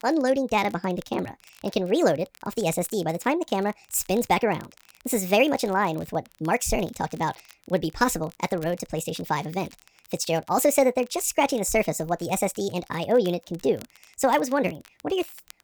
unloading data behind the camera, and can reload it off the SSD by the time the camera spins back around. This is very much in line with what Mark Cerny talked about would be possible at the Road to PlayStation 5 event. Fitzgerald also said that they're just scratching the surface of what the SSD and I.O. unit can do. So I was wondering what, are your, th-